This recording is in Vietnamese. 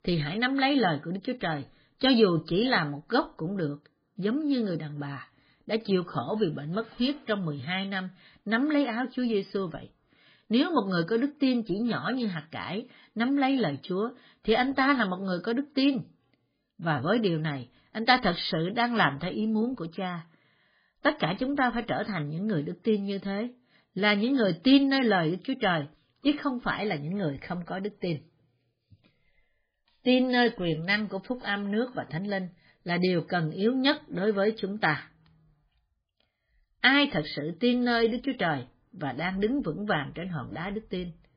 thì hãy nắm lấy lời của Đức Chúa Trời cho dù chỉ là một gốc cũng được, giống như người đàn bà đã chịu khổ vì bệnh mất huyết trong 12 năm, nắm lấy áo Chúa Giêsu vậy. Nếu một người có đức tin chỉ nhỏ như hạt cải, nắm lấy lời Chúa, thì anh ta là một người có đức tin. Và với điều này, anh ta thật sự đang làm theo ý muốn của cha. Tất cả chúng ta phải trở thành những người đức tin như thế, là những người tin nơi lời Đức Chúa Trời, chứ không phải là những người không có đức tin tin nơi quyền năng của phúc âm nước và thánh linh là điều cần yếu nhất đối với chúng ta ai thật sự tin nơi đức chúa trời và đang đứng vững vàng trên hòn đá đức tin